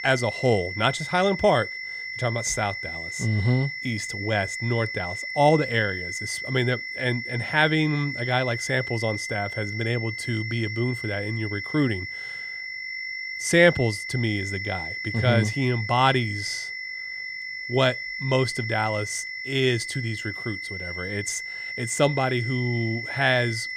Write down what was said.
as a whole, not just Highland Park. You're talking about South Dallas, mm-hmm. East, West, North Dallas, all the areas. It's, I mean, and and having a guy like Samples on staff has been able to be a boon for that in your recruiting samples to me is the guy because mm-hmm. he embodies what most of dallas is to these recruits, whatever. it's it's somebody who has